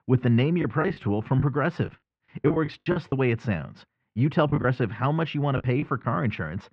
with the Name Your Price tool from Progressive. It works just the way it sounds. You tell Progressive how much you want to pay for car insurance,